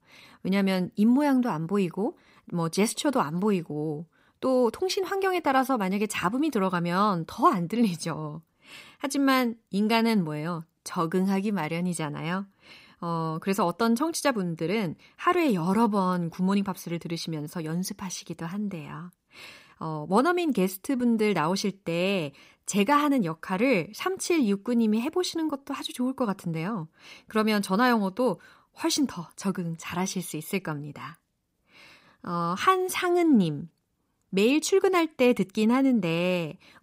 왜냐하면 입 모양도 안 보이고 뭐 제스처도 안 보이고 또 통신 환경에 따라서 만약에 잡음이 들어가면 더안 들리죠. 하지만 인간은 뭐예요? 적응하기 마련이잖아요. 어, 그래서 어떤 청취자분들은 하루에 여러 번구모닝 팝스를 들으시면서 연습하시기도 한데요. 어, 원어민 게스트분들 나오실 때 제가 하는 역할을 3769님이 해보시는 것도 아주 좋을 것 같은데요. 그러면 전화영어도 훨씬 더 적응 잘하실 수 있을 겁니다. 어, 한상은님. 매일 출근할 때 듣긴 하는데